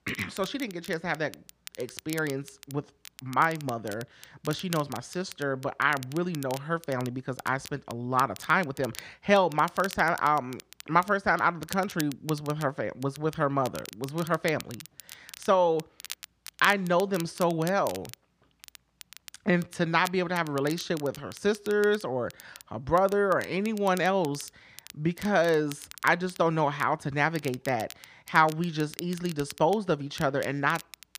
so she didn't get a chance to have that experience with my mother but she knows my sister but I really know her family because I spent a lot of time with them. Hell, my first time um my first time out of the country was with her fam- was with her mother, was with her family. So I know them so well. And to not be able to have a relationship with her sisters or her brother or anyone else because I just don't know how to navigate that. How we just easily disposed of each other and not